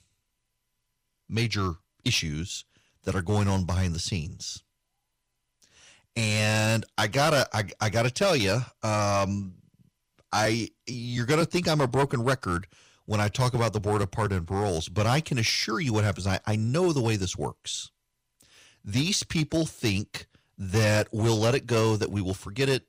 major issues that are going on behind the scenes, and I gotta, I, I gotta tell you, um, I you're gonna think I'm a broken record when I talk about the board of pardon and paroles, but I can assure you, what happens, I I know the way this works. These people think that we'll let it go, that we will forget it,